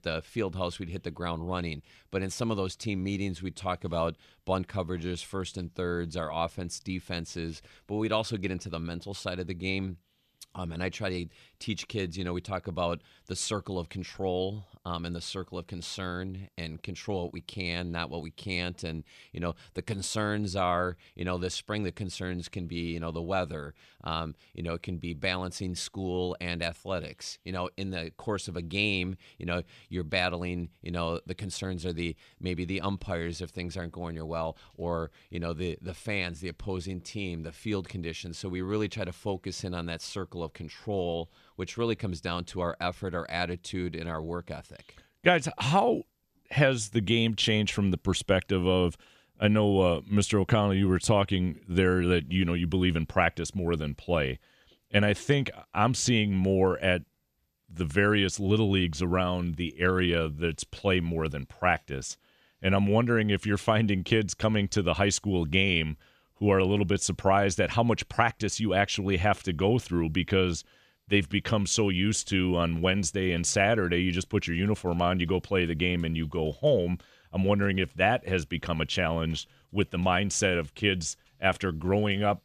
the field house, we'd hit the ground running. but in some of those team meetings, we'd talk about bunt coverages, first and thirds, our offense, defenses. but we'd also get into the mental side of the game. Um, and i try to teach kids, you know, we talk about the circle of control. Um, in the circle of concern and control what we can, not what we can't. And, you know, the concerns are, you know, this spring the concerns can be, you know, the weather, um, you know, it can be balancing school and athletics, you know, in the course of a game, you know, you're battling, you know, the concerns are the, maybe the umpires, if things aren't going your well, or, you know, the, the fans, the opposing team, the field conditions. So we really try to focus in on that circle of control which really comes down to our effort our attitude and our work ethic guys how has the game changed from the perspective of i know uh, mr o'connell you were talking there that you know you believe in practice more than play and i think i'm seeing more at the various little leagues around the area that's play more than practice and i'm wondering if you're finding kids coming to the high school game who are a little bit surprised at how much practice you actually have to go through because They've become so used to on Wednesday and Saturday, you just put your uniform on, you go play the game, and you go home. I'm wondering if that has become a challenge with the mindset of kids after growing up